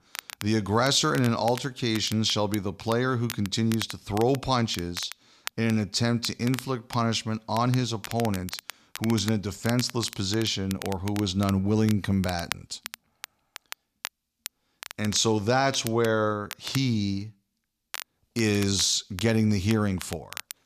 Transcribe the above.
the aggressor in an altercation shall be the player who continues to throw punches in an attempt to inflict punishment on his opponent who is in a defenseless position or who is an unwilling combatant. And so that's where he is getting the hearing for.